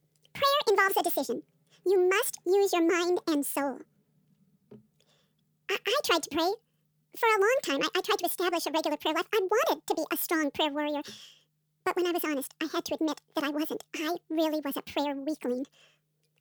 prayer involves a decision. You must use your mind and soul. I, I tried to pray. For a long time, I, I tried to establish a regular prayer life. I wanted to be a strong prayer warrior. But when I was honest, I had to admit that I wasn't. I really was a prayer weakling.